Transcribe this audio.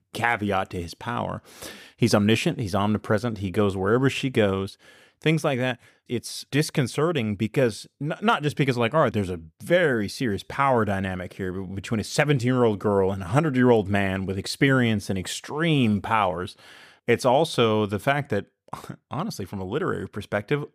caveat to his power. He's omniscient. He's omnipresent. He goes wherever she goes. Things like that. It's disconcerting because, not just because, like, all right, there's a very serious power dynamic here between a 17 year old girl and a 100 year old man with experience and extreme powers. It's also the fact that, honestly, from a literary perspective,